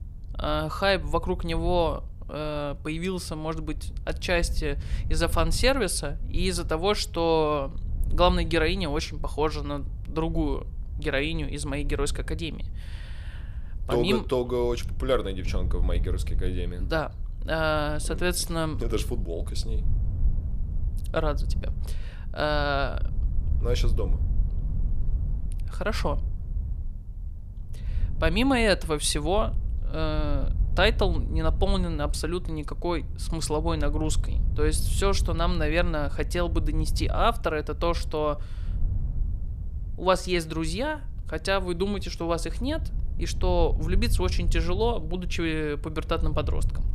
Хайп вокруг него появился, может быть, отчасти из-за фан-сервиса и из-за того, что Главная героиня очень похожа на другую героиню из моей геройской академии. Помимо... Того очень популярная девчонка в моей геройской академии. Да, а, соответственно. Это даже футболка с ней. Рад за тебя. А... Ну я сейчас дома. Хорошо. Помимо этого всего. А тайтл не наполнен абсолютно никакой смысловой нагрузкой. То есть все, что нам, наверное, хотел бы донести автор, это то, что у вас есть друзья, хотя вы думаете, что у вас их нет, и что влюбиться очень тяжело, будучи пубертатным подростком.